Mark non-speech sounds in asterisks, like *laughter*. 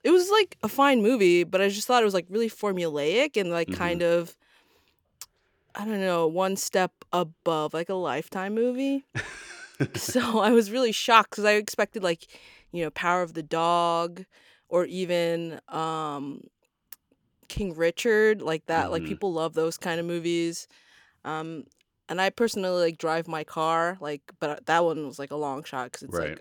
it was like a fine movie, but I just thought it was like really formulaic and like mm-hmm. kind of I don't know, one step above like a lifetime movie. *laughs* so I was really shocked because I expected like, you know, power of the dog or even um king richard like that mm-hmm. like people love those kind of movies um and i personally like drive my car like but that one was like a long shot because it's right.